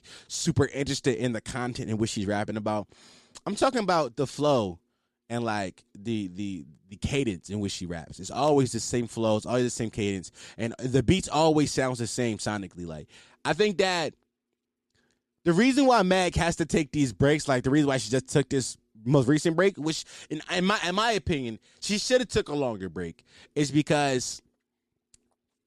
super interested in the content and what she's rapping about. I'm talking about the flow and, like, the, the, the cadence in which she raps. It's always the same flow. It's always the same cadence. And the beats always sounds the same sonically. Like, I think that the reason why Meg has to take these breaks, like the reason why she just took this most recent break, which, in, in, my, in my opinion, she should have took a longer break, is because